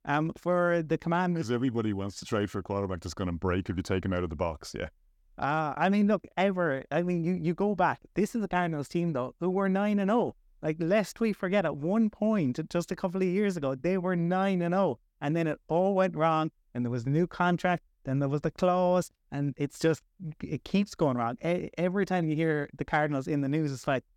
for the command. Because everybody wants to trade for a quarterback, that's going to break if you take him out of the box, yeah. Uh, I mean, look, ever, I mean, you you go back. This is the Cardinals team though, who were nine zero. Like, lest we forget, at one point just a couple of years ago, they were nine and zero. And then it all went wrong, and there was a the new contract. Then there was the clause, and it's just, it keeps going wrong. Every time you hear the Cardinals in the news, it's like,